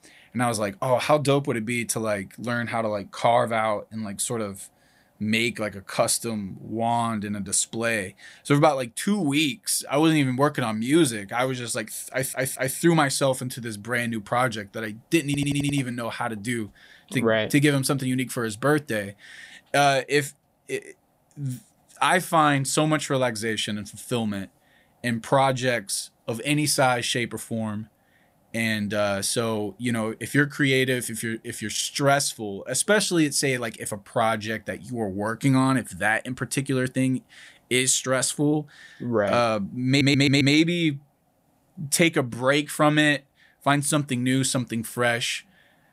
and I was like, oh, how dope would it be to like learn how to like carve out and like sort of make like a custom wand and a display. So for about like two weeks I wasn't even working on music. I was just like I threw myself into this brand new project that I didn't even know how to do to, right. to give him something unique for his birthday uh, if it, I find so much relaxation and fulfillment in projects of any size, shape or form, and uh, so you know if you're creative if you're if you're stressful especially at, say like if a project that you are working on if that in particular thing is stressful right uh, maybe take a break from it find something new something fresh uh